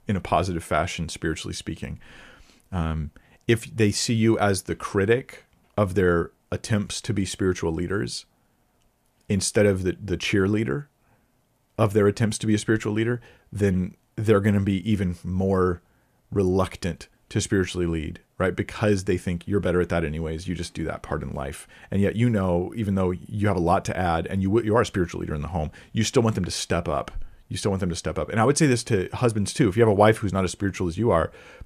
in a positive fashion spiritually speaking um, if they see you as the critic of their attempts to be spiritual leaders instead of the, the cheerleader of their attempts to be a spiritual leader then they're going to be even more reluctant to spiritually lead right because they think you're better at that anyways you just do that part in life and yet you know even though you have a lot to add and you, w- you are a spiritual leader in the home you still want them to step up you still want them to step up and i would say this to husbands too if you have a wife who's not as spiritual as you are